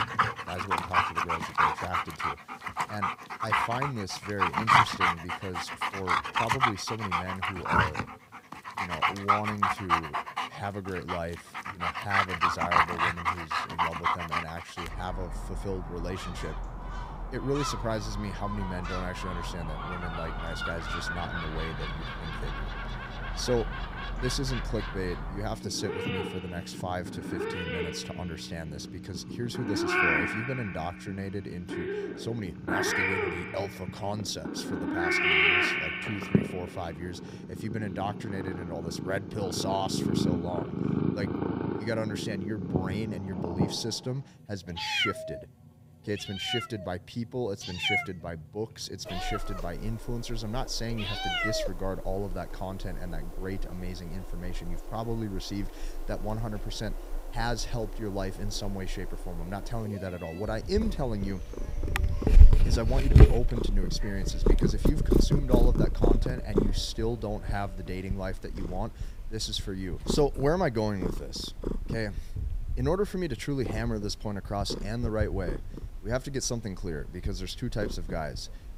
the guys wouldn't talk to the girls that they're attracted to and i find this very interesting because for probably so many men who are you know wanting to have a great life, you know, have a desirable woman who's in love with them and actually have a fulfilled relationship. It really surprises me how many men don't actually understand that women like nice guys, just not in the way that you think they do. So, this isn't clickbait. You have to sit with me for the next five to 15 minutes to understand this because here's who this is for. If you've been indoctrinated into so many masculinity alpha concepts for the past years like two, three, four, five years if you've been indoctrinated into all this red pill sauce for so long like you got to understand your brain and your belief system has been shifted. It's been shifted by people. It's been shifted by books. It's been shifted by influencers. I'm not saying you have to disregard all of that content and that great, amazing information you've probably received that 100% has helped your life in some way, shape, or form. I'm not telling you that at all. What I am telling you is I want you to be open to new experiences because if you've consumed all of that content and you still don't have the dating life that you want, this is for you. So, where am I going with this? Okay. In order for me to truly hammer this point across and the right way, we have to get something clear because there's two types of guys.